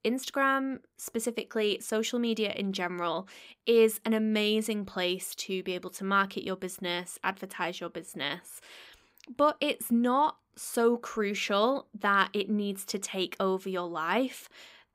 Instagram, specifically social media in general, is an amazing place to be able to market your business, advertise your business. But it's not so crucial that it needs to take over your life.